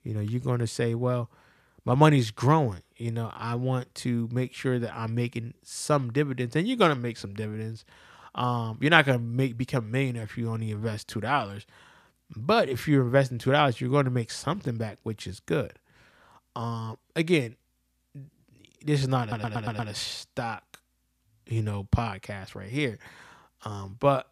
you know you're going to say well my money's growing you know i want to make sure that i'm making some dividends and you're going to make some dividends um, you're not going to make become a millionaire if you only invest $2 but if you're investing $2 you're going to make something back which is good um, again this is not a stock you know, podcast right here. Um, But,